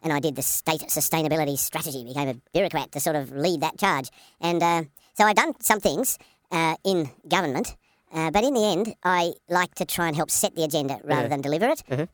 And I did the state sustainability strategy. Became a bureaucrat to sort of lead that charge, and uh, so I've done some things uh, in government, uh, but in the end, I like to try and help set the agenda rather mm-hmm. than deliver it, mm-hmm.